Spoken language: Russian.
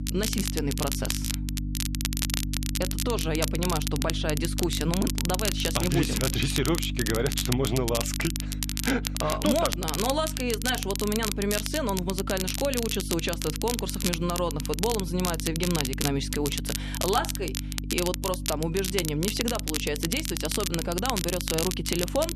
насильственный процесс. Это тоже я понимаю, что большая дискуссия. Но мы давай сейчас Адрес, не будем. Адрия говорят, что можно лаской. А, ну Можно. Так. Но лаской, знаешь, вот у меня, например, сын, он в музыкальной школе учится, участвует в конкурсах международных, футболом, занимается и в гимназии экономической учится. Лаской, и вот просто там убеждением, не всегда получается действовать, особенно когда он берет в свои руки телефон